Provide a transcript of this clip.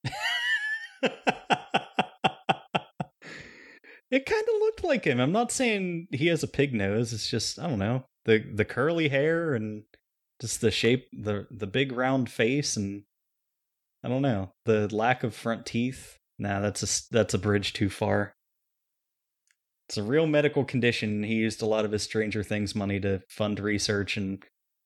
It kind of looked like him. I'm not saying he has a pig nose. It's just I don't know the the curly hair and just the shape the the big round face and I don't know the lack of front teeth. Nah, that's a that's a bridge too far. It's a real medical condition. He used a lot of his Stranger Things money to fund research and